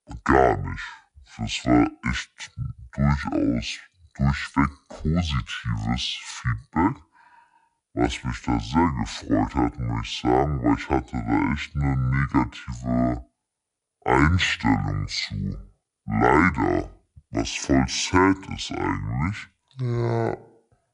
gar nicht. Das war echt durchaus durchweg positives Feedback, was mich da sehr gefreut hat, muss ich sagen, weil ich hatte da echt eine negative Einstellung zu. Leider, was voll sad ist eigentlich. Ja.